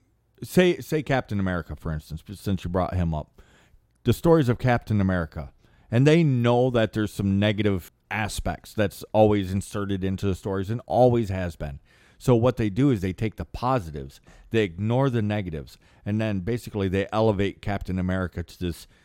say say Captain America, for instance, since you brought him up the stories of Captain America, and they know that there's some negative aspects that's always inserted into the stories, and always has been. so what they do is they take the positives, they ignore the negatives, and then basically they elevate Captain America to this